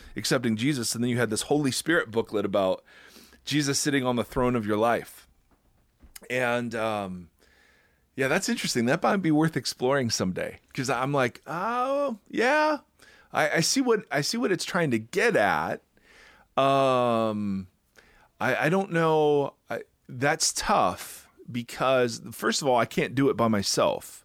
accepting Jesus, and then you had this Holy Spirit booklet about. Jesus sitting on the throne of your life, and um, yeah, that's interesting. That might be worth exploring someday. Because I'm like, oh yeah, I, I see what I see what it's trying to get at. Um, I, I don't know. I, that's tough because first of all, I can't do it by myself.